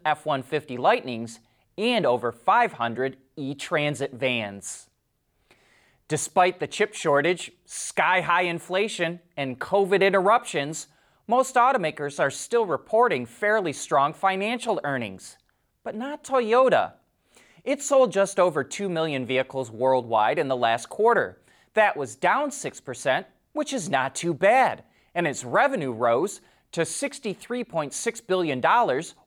F 150 Lightnings and over 500 e transit vans. Despite the chip shortage, sky high inflation, and COVID interruptions, most automakers are still reporting fairly strong financial earnings, but not Toyota. It sold just over 2 million vehicles worldwide in the last quarter, that was down 6%. Which is not too bad, and its revenue rose to $63.6 billion